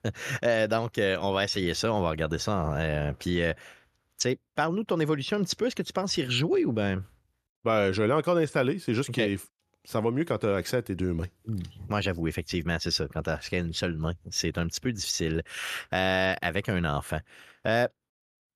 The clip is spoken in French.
euh, donc, euh, on va essayer ça, on va regarder ça. Hein. Euh, Puis, euh, tu sais, parle-nous de ton évolution un petit peu. Est-ce que tu penses y rejouer ou bien ben, Je l'ai encore installé. C'est juste okay. qu'il est. Ça va mieux quand tu as accès à tes deux mains. Moi j'avoue, effectivement, c'est ça. Quand tu as accès à une seule main, c'est un petit peu difficile. Euh, avec un enfant. Euh,